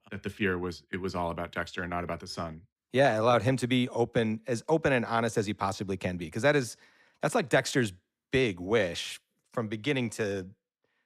that the fear was, it was all about Dexter and not about the son. Yeah. It allowed him to be open, as open and honest as he possibly can be. Cause that is, that's like Dexter's big wish from beginning to